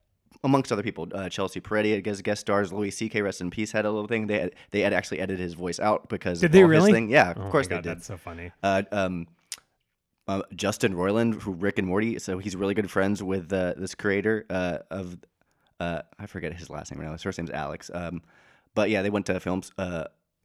amongst other people, uh, Chelsea Peretti, it guest stars Louis C.K. rest in peace had a little thing. They they had actually edited his voice out because did of they really? His thing. Yeah, oh of course my God, they did. That's so funny. Uh, um, uh, Justin Roiland, who Rick and Morty, so he's really good friends with uh, this creator uh, of, uh, I forget his last name right now, his first name's Alex. Um, but yeah, they went to film uh,